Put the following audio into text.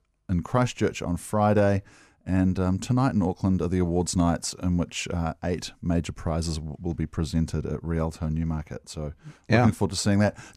and Christchurch on Friday. And um, tonight in Auckland are the awards nights in which uh, eight major prizes w- will be presented at Rialto Newmarket. So, yeah. looking forward to seeing that.